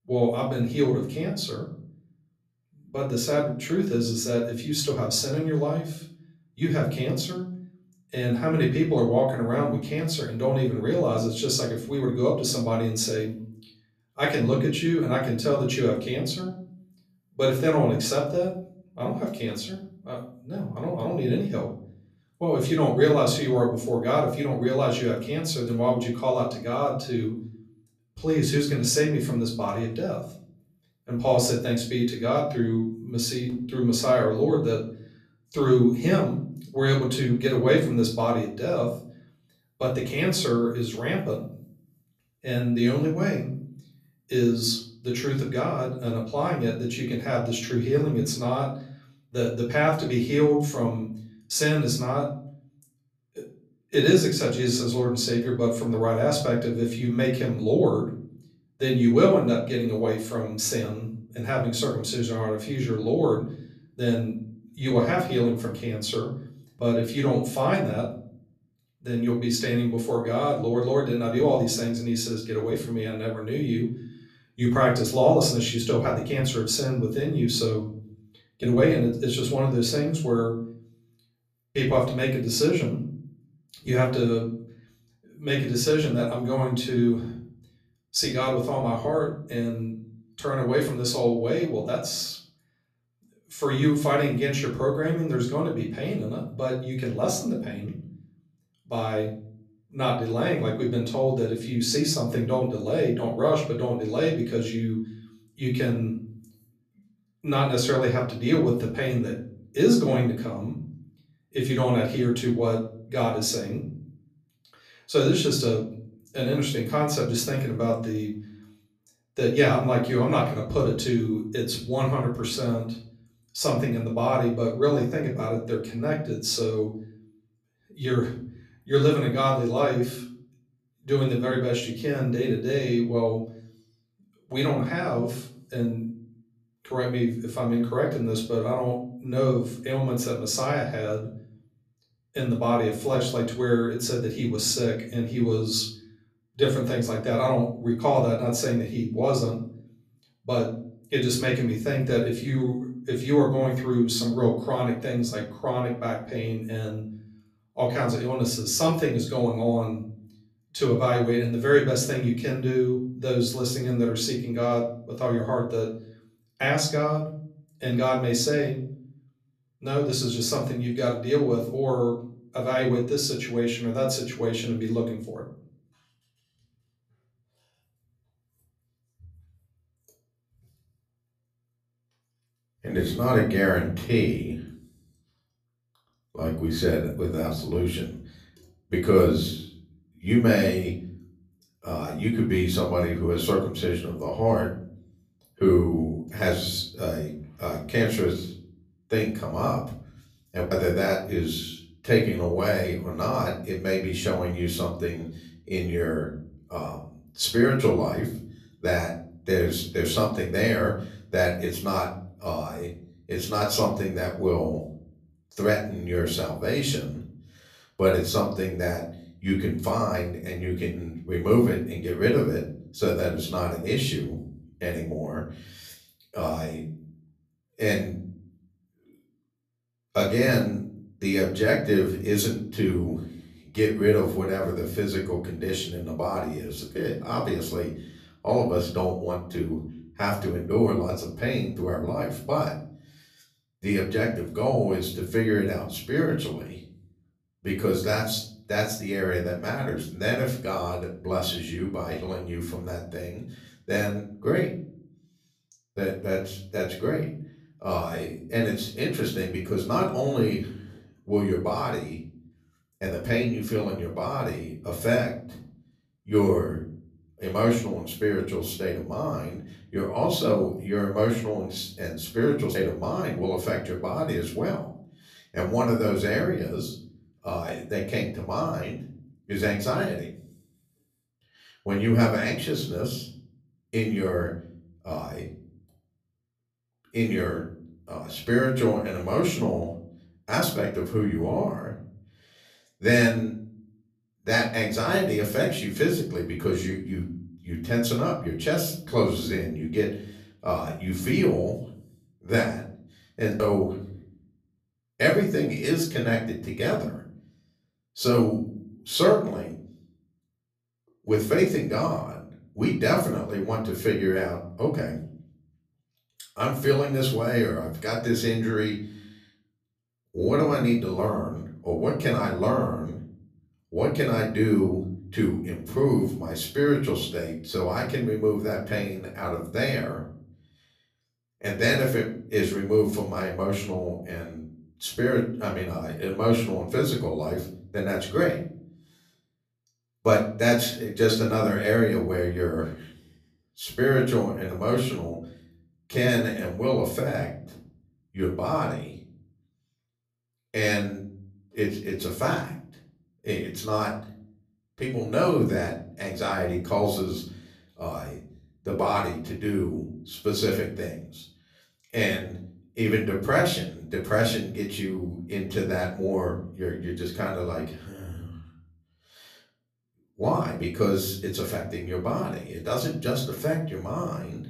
well, I've been healed of cancer, but the sad truth is, is that if you still have sin in your life, you have cancer. And how many people are walking around with cancer and don't even realize? It's just like if we were to go up to somebody and say, "I can look at you and I can tell that you have cancer," but if they don't accept that, I don't have cancer. Uh, no, I don't. I don't need any help. Well, if you don't realize who you are before God, if you don't realize you have cancer, then why would you call out to God to please? Who's going to save me from this body of death? And Paul said, "Thanks be to God through Messiah or through Lord that through Him we're able to get away from this body of death." But the cancer is rampant, and the only way is the truth of God and applying it that you can have this true healing. It's not the the path to be healed from sin is not it is except Jesus as Lord and Savior but from the right aspect of if you make him Lord then you will end up getting away from sin and having circumcision heart you your Lord then you will have healing from cancer but if you don't find that then you'll be standing before God Lord Lord didn't I do all these things and he says get away from me I never knew you you practice lawlessness you still had the cancer of sin within you so get away and it's just one of those things where people have to make a decision you have to make a decision that i'm going to see god with all my heart and turn away from this old way well that's for you fighting against your programming there's going to be pain in it but you can lessen the pain by not delaying like we've been told that if you see something don't delay don't rush but don't delay because you you can not necessarily have to deal with the pain that is going to come if you don't adhere to what God is saying. So this is just a an interesting concept, just thinking about the that, yeah, I'm like you, I'm not gonna put it to it's one hundred percent something in the body, but really think about it, they're connected. So you're you're living a godly life, doing the very best you can day to day. Well, we don't have, and correct me if I'm incorrect in this, but I don't know of ailments that Messiah had in the body of flesh like to where it said that he was sick and he was different things like that. I don't recall that not saying that he wasn't but it just making me think that if you if you are going through some real chronic things like chronic back pain and all kinds of illnesses something is going on to evaluate and the very best thing you can do those listening in that are seeking God with all your heart that ask God and God may say no this is just something you've got to deal with or Evaluate this situation or that situation and be looking for it. And it's not a guarantee, like we said with absolution, because you may, uh, you could be somebody who has circumcision of the heart who has a, a cancerous thing come up. And whether that is taking away or not, it may be showing you something in your um, spiritual life that there's there's something there that it's not i uh, it's not something that will threaten your salvation, but it's something that you can find and you can remove it and get rid of it so that it's not an issue anymore i uh, and again. The objective isn't to get rid of whatever the physical condition in the body is. Okay, obviously, all of us don't want to have to endure lots of pain through our life, but the objective goal is to figure it out spiritually, because that's that's the area that matters. And then if God blesses you by healing you from that thing, then great. That that's that's great. Uh and it's interesting because not only will your body and the pain you feel in your body affect your emotional and spiritual state of mind your also your emotional and, and spiritual state of mind will affect your body as well and one of those areas uh, that came to mind is anxiety when you have anxiousness in your eye uh, in your uh, spiritual and emotional Aspect of who you are, then that anxiety affects you physically because you you you tense up, your chest closes in, you get uh, you feel that, and so everything is connected together. So, certainly, with faith in God, we definitely want to figure out okay, I'm feeling this way, or I've got this injury. What do I need to learn, or what can I learn? What can I do to improve my spiritual state so I can remove that pain out of there? And then, if it is removed from my emotional and spirit—I mean, uh, emotional and physical life—then that's great. But that's just another area where your spiritual and emotional can and will affect your body. And it's it's a fact. It's not. People know that anxiety causes uh, the body to do specific things, and even depression. Depression gets you into that more. You're you're just kind of like, huh. why? Because it's affecting your body. It doesn't just affect your mind.